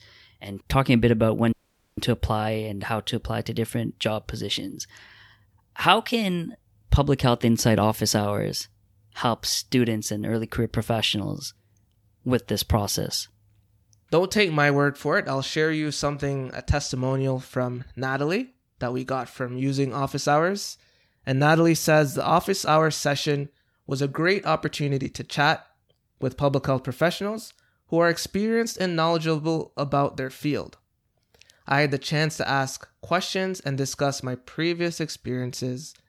and talking a bit about when to apply and how to apply to different job positions how can public health insight office hours help students and early career professionals with this process. don't take my word for it i'll share you something a testimonial from natalie that we got from using office hours and natalie says the office hours session was a great opportunity to chat with public health professionals who are experienced and knowledgeable about their field. I had the chance to ask questions and discuss my previous experiences